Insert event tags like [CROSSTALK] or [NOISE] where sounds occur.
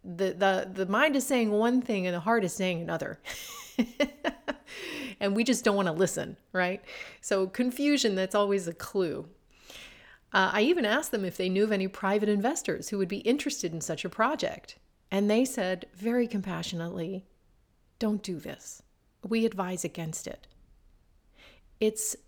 the, the, the mind is saying one thing and the heart is saying another. [LAUGHS] and we just don't want to listen, right? So, confusion, that's always a clue. Uh, I even asked them if they knew of any private investors who would be interested in such a project. And they said very compassionately, don't do this. We advise against it. It's